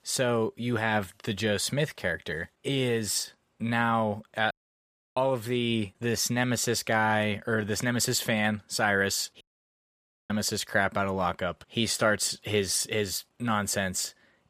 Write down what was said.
So you have the Joe Smith character is now uh, all of the this nemesis guy or this nemesis fan cyrus he nemesis crap out of lockup he starts his his nonsense